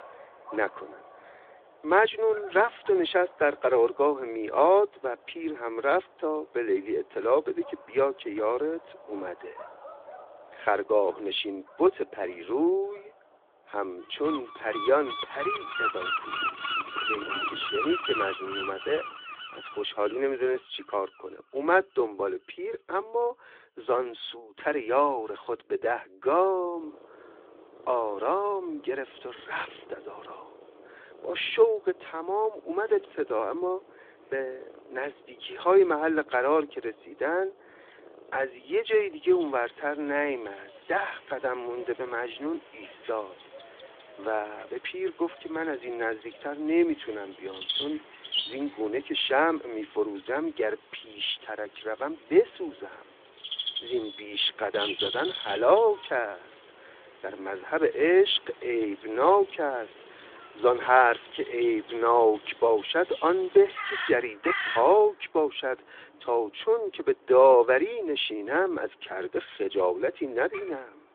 نکنن مجنون رفت و نشست در قرارگاه میاد و پیر هم رفت تا به لیلی اطلاع بده که بیا که یارت اومده خرگاه نشین بوت پری روی همچون پریان پری از آن کو لیلی که شنید که مجنون اومده از خوشحالی نمیدونست چی کار کنه اومد دنبال پیر اما زانسوتر یار خود به ده گام آرام گرفت و رفت از آرام با شوق تمام اومد ابتدا اما به نزدیکی های محل قرار که رسیدن از یه جای دیگه اونورتر نیمد ده قدم مونده به مجنون ایستاد و به پیر گفت که من از این نزدیکتر نمیتونم بیام چون زین گونه که شم میفروزم گر پیش ترک روم بسوزم زین بیش قدم زدن هلاک است در مذهب عشق عیبناک است زن حرف که عیب باشد آن به که جریده پاک باشد تا چون که به داوری نشینم از کرده خجالتی نبینم